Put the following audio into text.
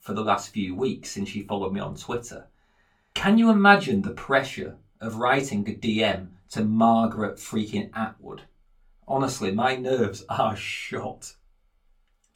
for the last few weeks since she followed me on Twitter. Can you imagine the pressure of writing a DM to Margaret Freaking Atwood? Honestly, my nerves are shot.